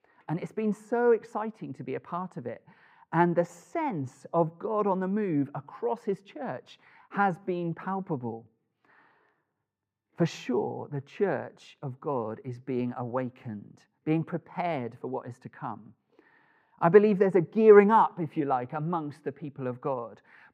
And it's been so exciting to be a part of it. And the sense of God on the move across his church has been palpable. For sure, the church of God is being awakened, being prepared for what is to come. I believe there's a gearing up, if you like, amongst the people of God.